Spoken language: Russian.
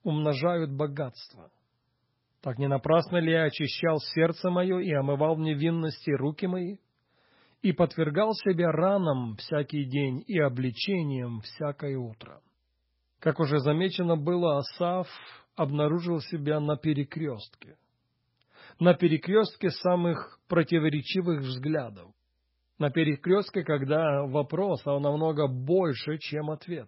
умножают богатство. Так не напрасно ли я очищал сердце мое и омывал в невинности руки мои, и подвергал себя ранам всякий день и обличением всякое утро? Как уже замечено было, Асав обнаружил себя на перекрестке. На перекрестке самых противоречивых взглядов. На перекрестке, когда вопросов намного больше, чем